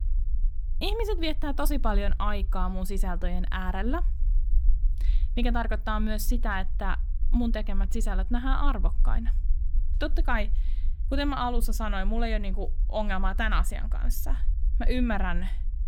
ihmiset viettää tosi paljon aikaa mun sisältöjen äärellä, mikä tarkoittaa myös sitä, että mun tekemät sisällöt nähdään arvokkaina. Totta kai, kuten mä alussa sanoin, mulla ei ole ongelmaa tämän asian kanssa. Mä ymmärrän.